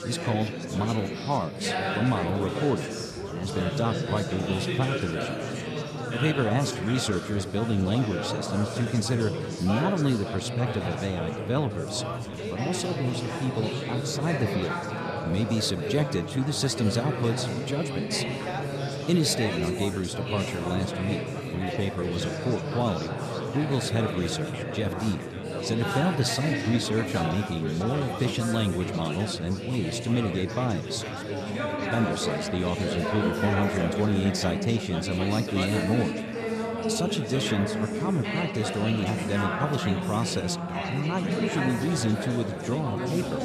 is called Model Cards for Model Reporting and has been adopted by Google's Cloud Division. The paper asks researchers building language systems to consider not only the perspective of AI developers. But also those of people outside the field who may be subjected to the system's outputs or judgments. In his statement on Gabriel's departure last week, claiming the paper was of poor quality, Google's head of research, Jeff Dean, said it failed to cite research on making more efficient language models and ways to mitigate bias. Bender says the authors included 128 citations and will likely add more. Such additions are common practice during the academic publishing process and are not usually reason to withdraw a paper.